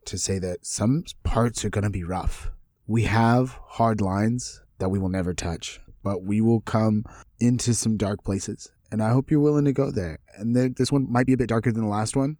to say that some parts are going to be rough. We have hard lines that we will never touch, but we will come into some dark places. And I hope you're willing to go there. And then this one might be a bit darker than the last one.